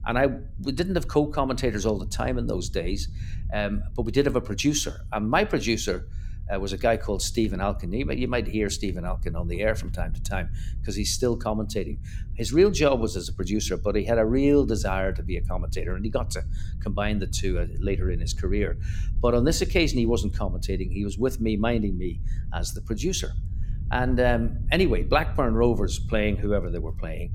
And I, we didn't have co commentators all the time in those days, um, but we did have a producer. And my producer, was a guy called Stephen Alkin. You might hear Stephen Alkin on the air from time to time because he's still commentating. His real job was as a producer, but he had a real desire to be a commentator, and he got to combine the two later in his career. But on this occasion, he wasn't commentating. He was with me, minding me as the producer. And um, anyway, Blackburn Rovers playing whoever they were playing